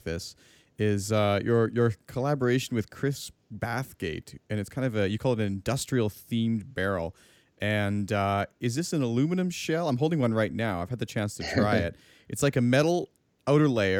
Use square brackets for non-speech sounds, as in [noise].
this is uh, your your collaboration with chris bathgate and it's kind of a you call it an industrial themed barrel and uh, is this an aluminum shell i'm holding one right now i've had the chance to try [laughs] it it's like a metal Outer